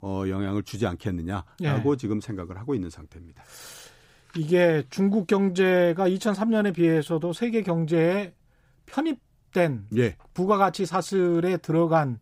어, 영향을 주지 않겠느냐라고 예. 지금 생각을 하고 있는 상태입니다. 이게 중국 경제가 2003년에 비해서도 세계 경제에 편입된 부가가치 사슬에 들어간